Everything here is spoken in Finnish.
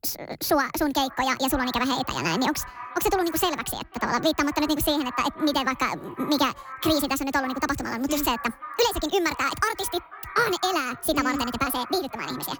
sua, sun keikkoja ja, ja sulla on ikävä heitä ja näin, niin onko... se tullut niinku selväksi, että viittaamatta nyt niinku siihen, että et miten vaikka, mikä kriisi tässä on nyt ollut niinku tapahtumalla, mutta mm-hmm. just se, että yleisökin ymmärtää, että artistit aa, elää sitä mm-hmm. varten, että pääsee viihdyttämään ihmisiä.